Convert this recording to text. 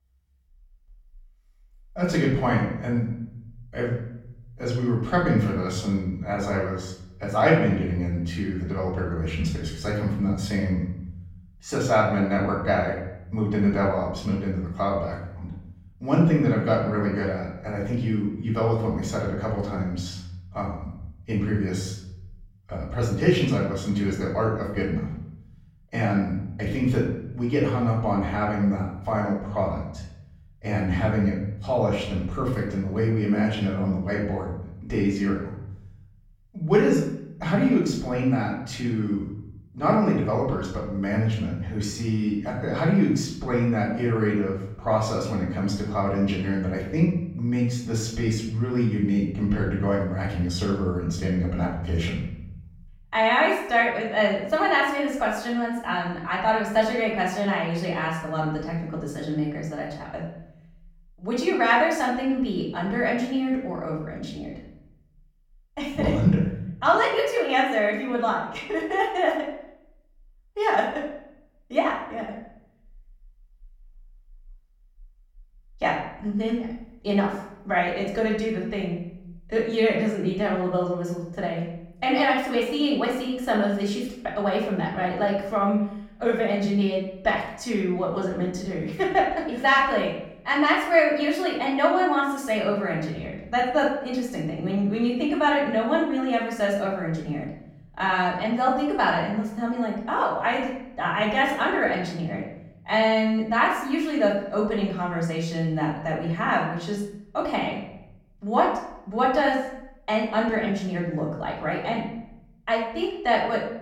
a good point. And I've, as we were prepping for this, and as I was, as I've been getting into the developer relations space, because I come from that same sysadmin network guy, moved into DevOps, moved into the cloud background one thing that i've gotten really good at and i think you you've eloquently said it a couple of times um, in previous uh, presentations i've listened to is the art of good enough and i think that we get hung up on having that final product and having it polished and perfect in the way we imagine it on the whiteboard day zero what is how do you explain that to not only developers but management who see how do you explain that iterative process when it comes to cloud engineering that I think makes the space really unique compared to going and racking a server and standing up an application. I always start with uh, someone asked me this question once, and I thought it was such a great question. I usually ask a lot of the technical decision makers that I chat with. Would you rather something be under engineered or over engineered? Under. I'll let you two answer if you would like. Yeah, yeah, yeah, yeah. Mm-hmm. yeah. Enough, right? It's got to do the thing. It, you know, it doesn't need to have all the bells and whistles today. And, and actually, we're seeing we're seeing some of the shift away from that, right? Like from over-engineered back to what was it meant to do? exactly. And that's where usually, and no one wants to say over-engineered. That's the interesting thing. When when you think about it, no one really ever says over-engineered. Uh, and they'll think about it, and they'll tell me like, "Oh, I did, I guess under engineered," and that's usually the opening conversation that that we have, which is, "Okay, what what does an en- under engineered look like, right?" And I think that what